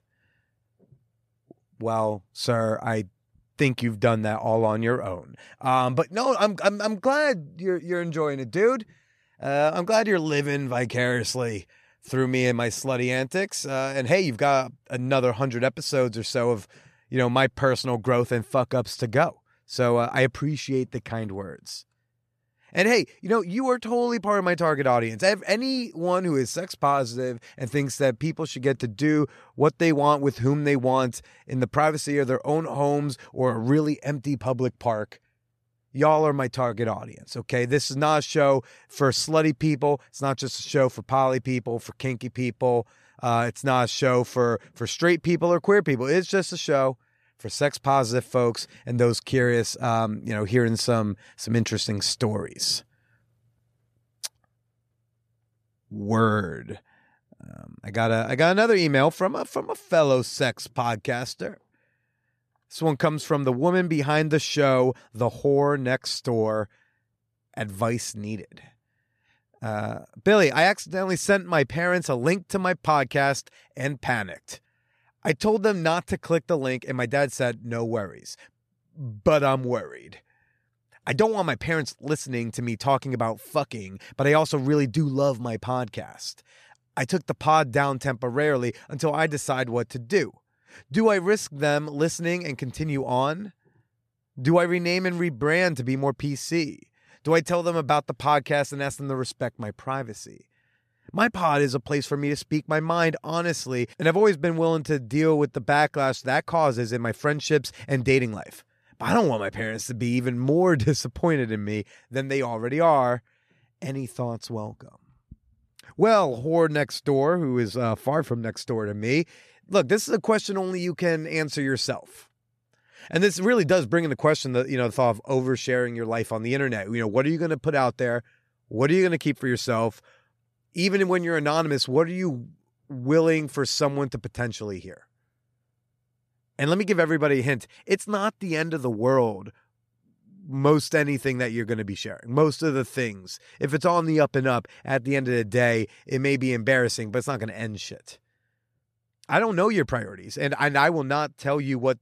Well, sir, I think you've done that all on your own. Um, but no, I'm, I'm I'm glad you're you're enjoying it, dude. Uh, I'm glad you're living vicariously. Through me in my slutty antics uh, and hey you've got another 100 episodes or so of you know my personal growth and fuck ups to go so uh, i appreciate the kind words and hey you know you are totally part of my target audience if anyone who is sex positive and thinks that people should get to do what they want with whom they want in the privacy of their own homes or a really empty public park Y'all are my target audience. Okay, this is not a show for slutty people. It's not just a show for poly people, for kinky people. Uh, it's not a show for for straight people or queer people. It's just a show for sex positive folks and those curious, um, you know, hearing some some interesting stories. Word, um, I got a I got another email from a from a fellow sex podcaster. This one comes from the woman behind the show, The Whore Next Door. Advice Needed. Uh, Billy, I accidentally sent my parents a link to my podcast and panicked. I told them not to click the link, and my dad said, No worries. But I'm worried. I don't want my parents listening to me talking about fucking, but I also really do love my podcast. I took the pod down temporarily until I decide what to do. Do I risk them listening and continue on? Do I rename and rebrand to be more PC? Do I tell them about the podcast and ask them to respect my privacy? My pod is a place for me to speak my mind honestly, and I've always been willing to deal with the backlash that causes in my friendships and dating life. But I don't want my parents to be even more disappointed in me than they already are. Any thoughts, welcome. Well, whore next door, who is uh, far from next door to me. Look, this is a question only you can answer yourself. And this really does bring in the question that, you know, the thought of oversharing your life on the internet. You know, what are you going to put out there? What are you going to keep for yourself? Even when you're anonymous, what are you willing for someone to potentially hear? And let me give everybody a hint. It's not the end of the world most anything that you're going to be sharing. Most of the things, if it's on the up and up at the end of the day, it may be embarrassing, but it's not going to end shit. I don't know your priorities and and I will not tell you what